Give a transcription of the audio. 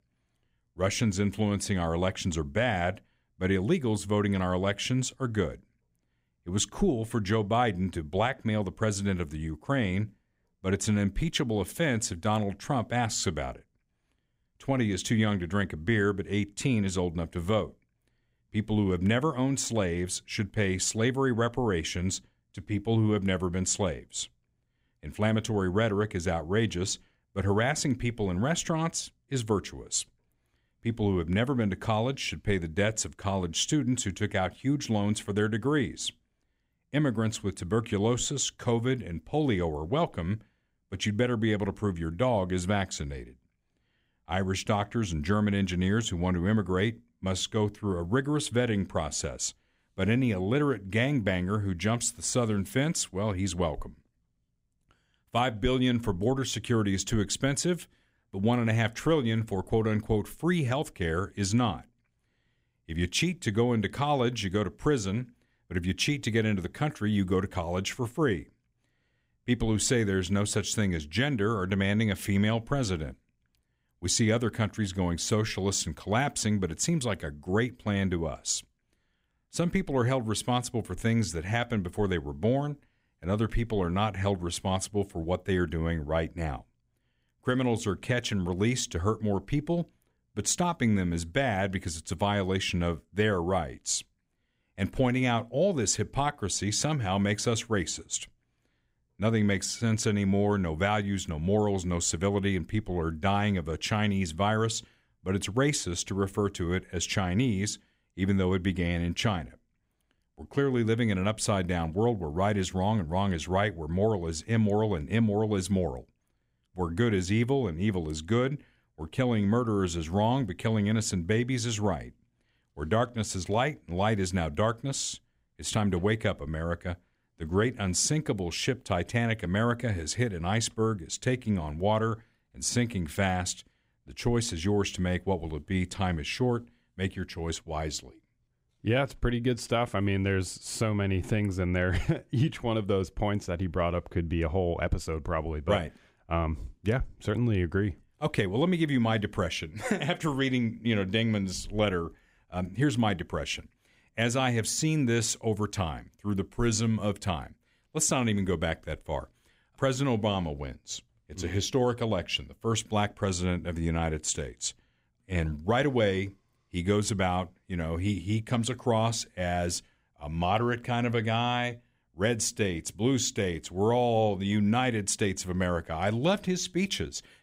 Russians influencing our elections are bad, but illegals voting in our elections are good. It was cool for Joe Biden to blackmail the president of the Ukraine, but it's an impeachable offense if Donald Trump asks about it. 20 is too young to drink a beer, but 18 is old enough to vote. People who have never owned slaves should pay slavery reparations to people who have never been slaves. Inflammatory rhetoric is outrageous, but harassing people in restaurants is virtuous. People who have never been to college should pay the debts of college students who took out huge loans for their degrees. Immigrants with tuberculosis, COVID, and polio are welcome, but you'd better be able to prove your dog is vaccinated. Irish doctors and German engineers who want to immigrate must go through a rigorous vetting process, but any illiterate gangbanger who jumps the southern fence, well, he's welcome. Five billion for border security is too expensive. But one and a half trillion for quote unquote free health care is not. If you cheat to go into college, you go to prison. But if you cheat to get into the country, you go to college for free. People who say there's no such thing as gender are demanding a female president. We see other countries going socialist and collapsing, but it seems like a great plan to us. Some people are held responsible for things that happened before they were born, and other people are not held responsible for what they are doing right now. Criminals are catch and released to hurt more people, but stopping them is bad because it's a violation of their rights. And pointing out all this hypocrisy somehow makes us racist. Nothing makes sense anymore, no values, no morals, no civility, and people are dying of a Chinese virus, but it's racist to refer to it as Chinese, even though it began in China. We're clearly living in an upside down world where right is wrong and wrong is right, where moral is immoral and immoral is moral. Where good is evil and evil is good. Where killing murderers is wrong, but killing innocent babies is right. Where darkness is light and light is now darkness. It's time to wake up, America. The great unsinkable ship Titanic America has hit an iceberg, is taking on water and sinking fast. The choice is yours to make. What will it be? Time is short. Make your choice wisely. Yeah, it's pretty good stuff. I mean, there's so many things in there. Each one of those points that he brought up could be a whole episode, probably. But right. Um, yeah, certainly agree. Okay, well, let me give you my depression. After reading you know Dengman's letter, um, here's my depression. As I have seen this over time, through the prism of time, let's not even go back that far. President Obama wins. It's a historic election, the first black president of the United States. And right away, he goes about, you know, he, he comes across as a moderate kind of a guy red states blue states we're all the united states of america i loved his speeches